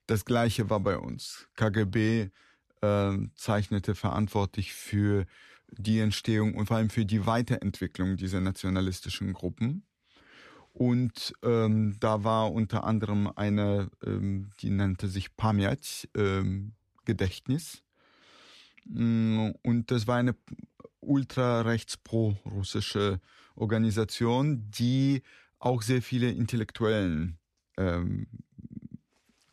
Das gleiche war bei uns. KGB zeichnete verantwortlich für die Entstehung und vor allem für die Weiterentwicklung dieser nationalistischen Gruppen. Und ähm, da war unter anderem eine, ähm, die nannte sich Pamyaj, ähm Gedächtnis, und das war eine ultra rechts russische Organisation, die auch sehr viele Intellektuellen ähm,